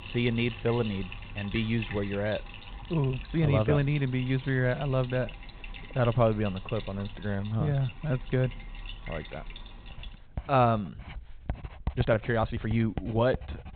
see a need, fill a need, and be used where you're at. Ooh, see I a need, fill that. a need, and be used where you're at. I love that that'll probably be on the clip on Instagram huh yeah that's good i like that um, just out of curiosity for you what